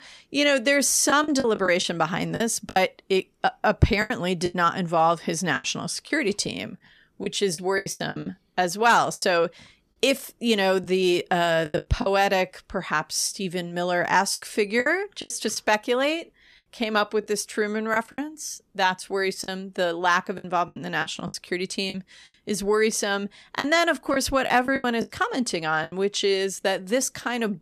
you know, there's some deliberation behind this, but it uh, apparently did not involve his national security team, which is worrisome as well. So, if you know the uh, the poetic, perhaps Stephen Miller esque figure, just to speculate, came up with this Truman reference. That's worrisome. The lack of involvement in the national security team is worrisome. And then, of course, what everyone is commenting on, which is that this kind of